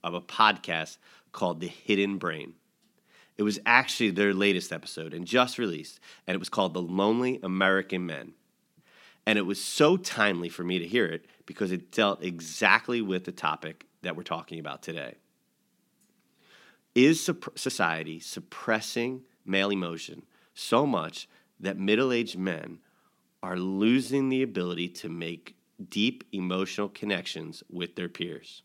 of a podcast called The Hidden Brain. It was actually their latest episode and just released, and it was called The Lonely American Men. And it was so timely for me to hear it because it dealt exactly with the topic that we're talking about today. Is su- society suppressing male emotion so much that middle aged men are losing the ability to make? Deep emotional connections with their peers.